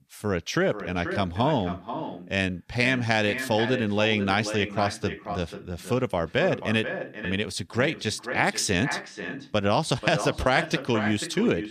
for a trip and I come home and Pam had it folded and laying nicely across the, the, the foot of our bed. and it I mean it was a great just accent, but it also has a practical use to it.